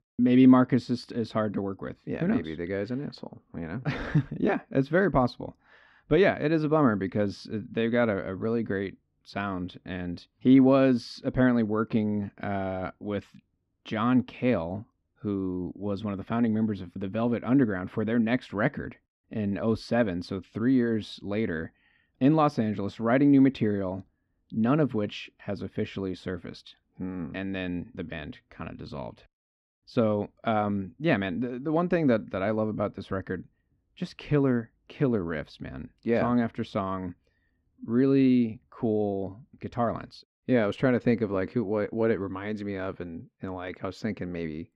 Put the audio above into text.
maybe Marcus is, is hard to work with. Yeah, maybe the guy's an asshole, you know? yeah, it's very possible. But yeah, it is a bummer because they've got a, a really great sound. And he was apparently working uh, with John Cale, who was one of the founding members of the Velvet Underground, for their next record in 07. So three years later in Los Angeles, writing new material, none of which has officially surfaced. Hmm. And then the band kind of dissolved. So um, yeah, man. The, the one thing that, that I love about this record, just killer killer riffs, man. Yeah. Song after song. Really cool guitar lines. Yeah, I was trying to think of like who what, what it reminds me of, and and like I was thinking maybe